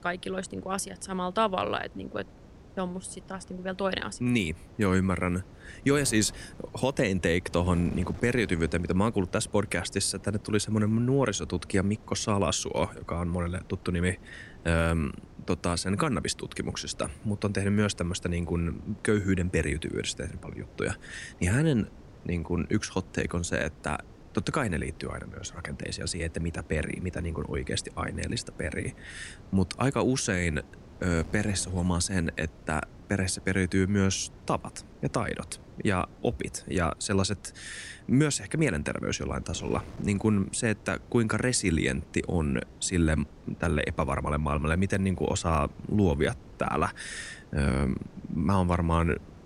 kaikki olisi asiat samalla tavalla, että se on musta taas vielä toinen asia. Niin, joo ymmärrän. Joo ja siis tuohon niinku periytyvyyteen, mitä mä oon kuullut tässä podcastissa, tänne tuli semmoinen nuorisotutkija Mikko Salasuo, joka on monelle tuttu nimi äm, tota sen kannabistutkimuksista, mutta on tehnyt myös tämmöistä niin köyhyyden periytyvyydestä tehnyt paljon juttuja. Niin hänen niin kuin, yksi hotteikon se, että Totta kai ne liittyy aina myös rakenteisiin siihen, että mitä perii, mitä niin kuin oikeasti aineellista perii. Mutta aika usein peressä huomaa sen, että peressä periytyy myös tavat ja taidot ja opit. Ja sellaiset myös ehkä mielenterveys jollain tasolla. Niin kuin se, että kuinka resilientti on sille tälle epävarmalle maailmalle, miten niin kuin osaa luovia täällä. Ö, mä oon varmaan,